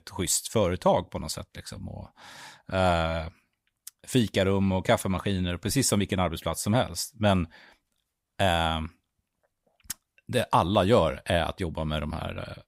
schysst företag på något sätt. Liksom. Och, eh, fikarum och kaffemaskiner, precis som vilken arbetsplats som helst. Men... Eh, det alla gör är att jobba med de här